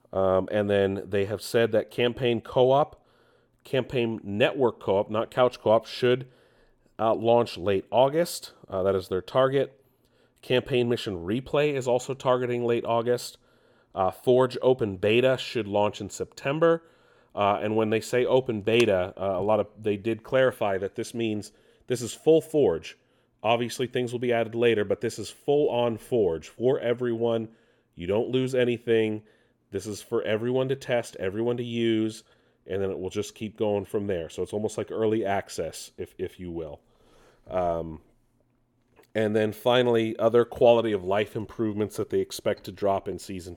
um, and then they have said that campaign co-op campaign network co-op not couch co-op should uh, launch late august uh, that is their target campaign mission replay is also targeting late august uh, forge open beta should launch in September, uh, and when they say open beta, uh, a lot of they did clarify that this means this is full Forge. Obviously, things will be added later, but this is full on Forge for everyone. You don't lose anything. This is for everyone to test, everyone to use, and then it will just keep going from there. So it's almost like early access, if if you will. Um, and then finally other quality of life improvements that they expect to drop in season